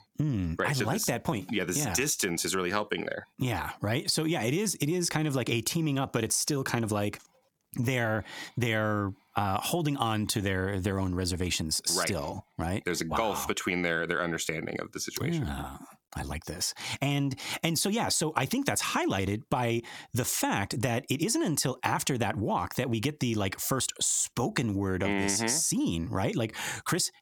Mm, right? I so like this, that point. Yeah, this yeah. distance is really helping there. Yeah, right. So yeah, it is. It is kind of like a teaming up, but it's still kind of like they're they're uh, holding on to their their own reservations still. Right. Still, right? There's a wow. gulf between their their understanding of the situation. Yeah. I like this. And and so yeah, so I think that's highlighted by the fact that it isn't until after that walk that we get the like first spoken word of mm-hmm. this scene, right? Like Chris